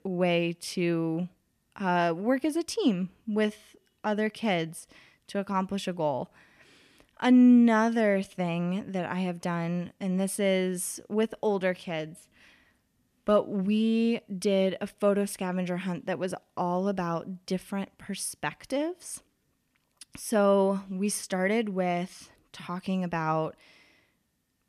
way to uh, work as a team with other kids to accomplish a goal Another thing that I have done and this is with older kids. But we did a photo scavenger hunt that was all about different perspectives. So, we started with talking about